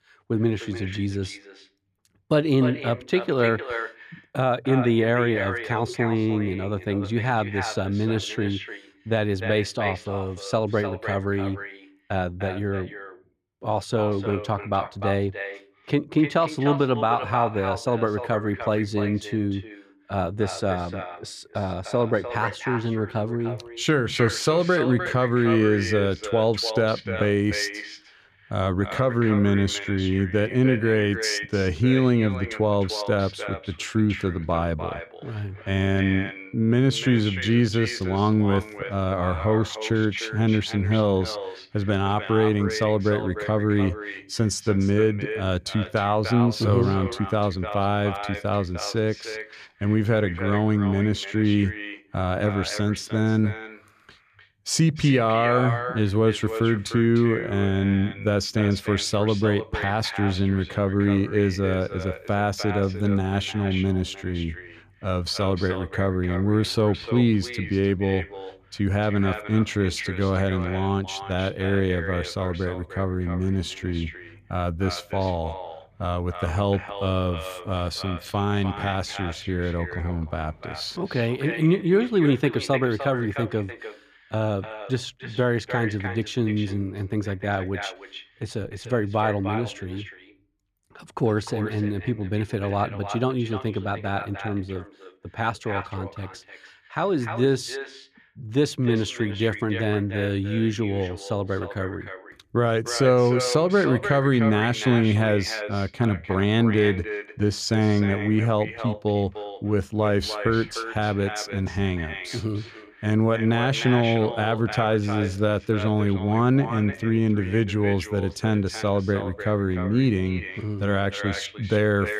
with ministries of Jesus, but in a particular. Uh, in the area of counseling and other things you have this uh, ministry that is based off of celebrate recovery uh, that you're also going to talk about today can, can you tell us a little bit about how the celebrate recovery plays into uh, this um, uh, celebrate pastors in recovery sure so celebrate recovery is a 12 step based uh, recovery ministry that integrates the healing of the 12 steps with the truth of the Bible. Right. And Ministries of Jesus, along with uh, our host church, Henderson Hills, has been operating Celebrate Recovery since the mid uh, 2000s, mm-hmm. so around 2005, 2006. And we've had a growing ministry uh, ever since then. CPR is what it's referred to, and that stands for Celebrate Pastors in Recovery. is a is a facet of the national ministry of Celebrate Recovery, and we're so pleased to be able to have enough interest to go ahead and launch that area of our Celebrate Recovery ministry uh, this fall, uh, with the help of uh, some fine pastors here at Oklahoma Baptist. Okay, and, and usually when you think of Celebrate Recovery, you think of uh, just various kinds of addictions and, and things like that, which it's a it's a very vital ministry, of course, and and people benefit a lot. But you don't usually think about that in terms of the pastoral context. How is this this ministry different than the usual Celebrate Recovery? Right. So Celebrate Recovery nationally has uh, kind of branded this saying that we help people with life's hurts, habits, and hangups. Mm-hmm. And what National advertises is that there's only one in three individuals that attend a Celebrate Recovery meeting mm. that are actually there